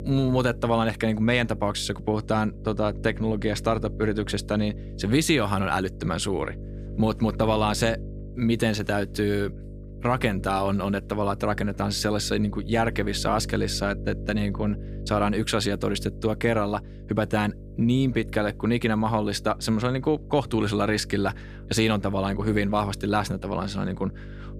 Mutta tavallaan ehkä niin kuin meidän tapauksessa, kun puhutaan tuota teknologia-startup-yrityksestä, niin se visiohan on älyttömän suuri. Mutta mut tavallaan se, miten se täytyy rakentaa on, on, että tavallaan että rakennetaan se niin kuin järkevissä askelissa, että, että niin kuin saadaan yksi asia todistettua kerralla, hypätään niin pitkälle kuin ikinä mahdollista, semmoisella niin kohtuullisella riskillä, ja siinä on tavallaan niin kuin hyvin vahvasti läsnä tavallaan sellainen, niin kuin